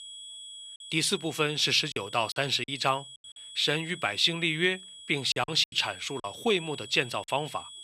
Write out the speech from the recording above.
。第四部分是十九到三十一章，神与百姓立约，并详细阐述了会幕的建造方法